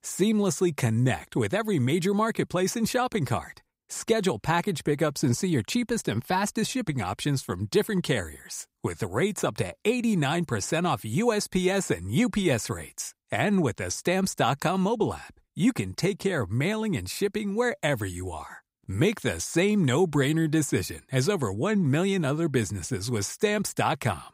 Seamlessly connect with every major marketplace and shopping cart. Schedule package pickups and see your cheapest and fastest shipping options from different carriers. With rates up to 89% off USPS and UPS rates. And with the Stamps.com mobile app, you can take care of mailing and shipping wherever you are. Make the same no brainer decision as over 1 million other businesses with Stamps.com.